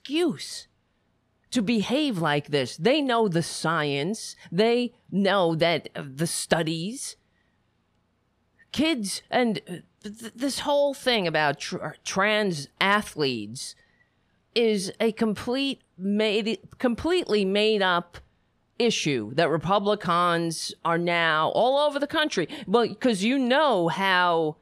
to behave like this they know the science they know that the studies kids and th- this whole thing about tr- trans athletes is a complete made completely made up issue that republicans are now all over the country well cuz you know how